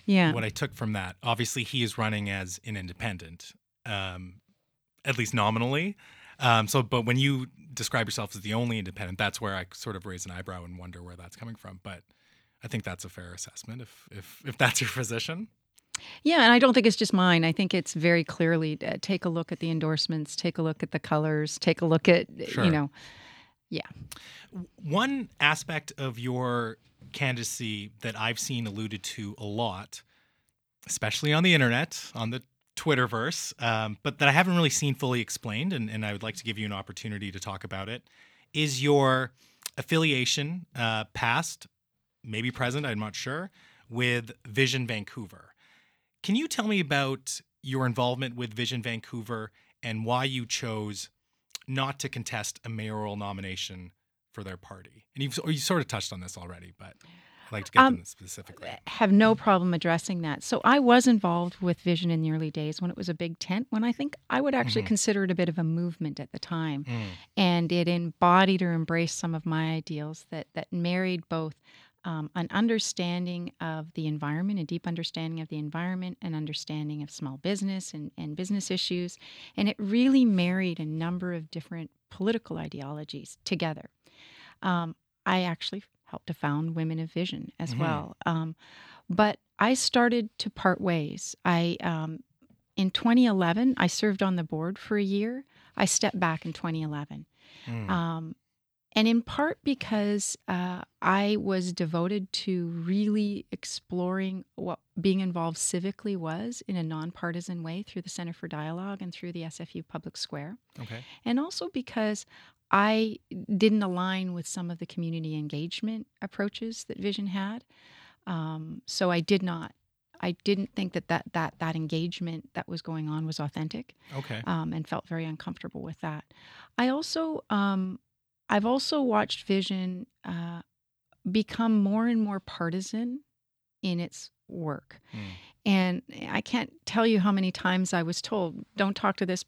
yeah. what I took from that. Obviously, he is running as an independent, um, at least nominally. Um, so, but when you describe yourself as the only independent that's where i sort of raise an eyebrow and wonder where that's coming from but i think that's a fair assessment if if, if that's your position yeah and i don't think it's just mine i think it's very clearly uh, take a look at the endorsements take a look at the colors take a look at sure. you know yeah one aspect of your candidacy that i've seen alluded to a lot especially on the internet on the twitterverse um, but that i haven't really seen fully explained and, and i would like to give you an opportunity to talk about it is your affiliation uh, past maybe present i'm not sure with vision vancouver can you tell me about your involvement with vision vancouver and why you chose not to contest a mayoral nomination for their party and you've or you sort of touched on this already but like to get them um, specifically. Have no problem addressing that. So I was involved with vision in the early days when it was a big tent, when I think I would actually mm-hmm. consider it a bit of a movement at the time. Mm. And it embodied or embraced some of my ideals that, that married both um, an understanding of the environment, a deep understanding of the environment, and understanding of small business and, and business issues. And it really married a number of different political ideologies together. Um, I actually... Helped to found Women of Vision as mm-hmm. well, um, but I started to part ways. I um, in 2011 I served on the board for a year. I stepped back in 2011, mm. um, and in part because uh, I was devoted to really exploring what being involved civically was in a nonpartisan way through the Center for Dialogue and through the SFU Public Square, okay. and also because. I didn't align with some of the community engagement approaches that Vision had. Um, so I did not, I didn't think that, that that that engagement that was going on was authentic. Okay. Um, and felt very uncomfortable with that. I also, um, I've also watched Vision uh, become more and more partisan in its work. Mm. And I can't tell you how many times I was told, don't talk to this